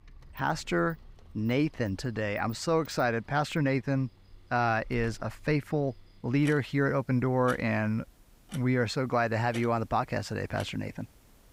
Pastor Nathan today. I'm so excited. Pastor Nathan uh, is a faithful leader here at Open Door and we are so glad to have you on the podcast today pastor nathan